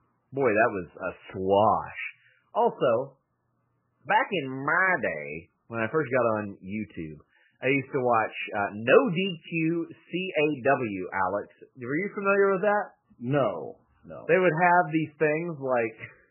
boy that was a squash also back in my day when i first got on youtube i used to watch uh, no dq alex were you familiar with that no no they would have these things like